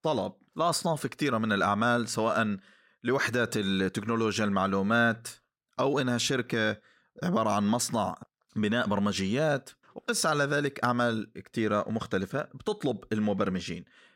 طلب لأصناف كثيرة من الأعمال سواء لوحدات التكنولوجيا المعلومات أو إنها شركة عبارة عن مصنع بناء برمجيات وقس على ذلك أعمال كثيرة ومختلفة بتطلب المبرمجين